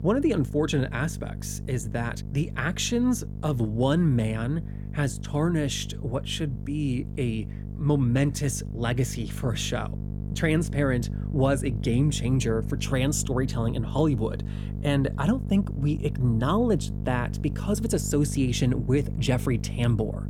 one of the unfortunate aspects is that the actions of one man. Has tarnished what should be a momentous legacy for a show. Transparent was a game changer for trans storytelling in Hollywood, and I don't think we acknowledge that because of its association with Jeffrey Tambor.